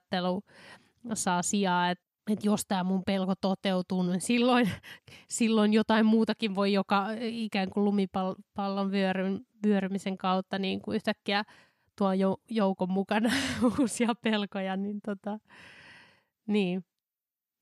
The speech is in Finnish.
saa sijaa, että, että jos tämä mun pelko toteutuu, niin silloin, silloin, jotain muutakin voi joka ikään kuin lumipallon vyörymisen kautta niin kuin yhtäkkiä tuo jou- joukon mukana uusia pelkoja, niin, tota, niin